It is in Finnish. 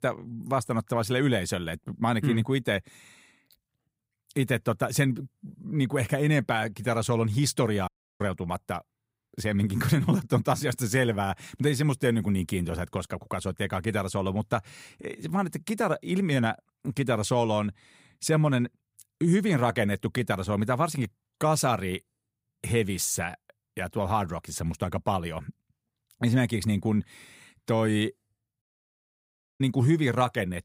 vastaanottavaiselle yleisölle, mä ainakin mm. niin itse tota sen niin ehkä enempää kitarasolon historiaan pureutumatta se minkin, kun en ole tuonta asiasta selvää. Mutta ei semmoista ole niin, kuin niin että koska kuka soitti ekaan kitarasolo. Mutta kitara, ilmiönä kitarasolo on semmoinen hyvin rakennettu kitarasolo, mitä varsinkin kasarihevissä ja tuolla Hard Rockissa musta aika paljon. Esimerkiksi niin kun toi, niin kuin hyvin